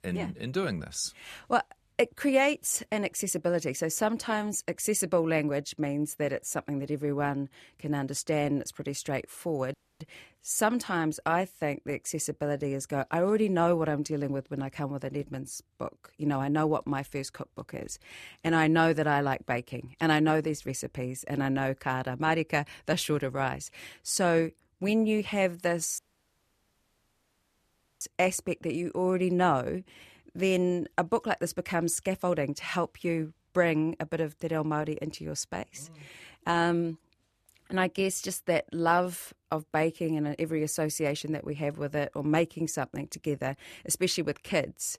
in, yeah. in doing this? Well, it creates an accessibility. So sometimes accessible language means that it's something that everyone can understand. It's pretty straightforward. Sometimes I think the accessibility is go, I already know what I'm dealing with when I come with an Edmunds book. You know, I know what my first cookbook is. And I know that I like baking. And I know these recipes. And I know kara, marika, the shorter rice. So when you have this aspect that you already know, then a book like this becomes scaffolding to help you. Bring a bit of Te Reo Māori into your space. Mm. Um, and I guess just that love. Of baking and every association that we have with it or making something together, especially with kids,